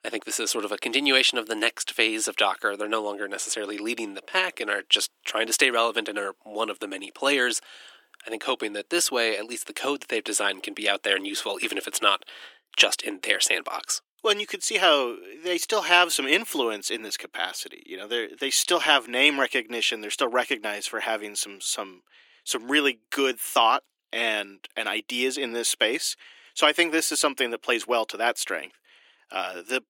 I think this is sort of a continuation of the next phase of Docker. They're no longer necessarily leading the pack and are just trying to stay relevant and are one of the many players. I think hoping that this way at least the code that they've designed can be out there and useful, even if it's not just in their sandbox. Well, and you could see how they still have some influence in this capacity. You know, they they still have name recognition. They're still recognized for having some some. Some really good thought and and ideas in this space, so I think this is something that plays well to that strength. Uh, the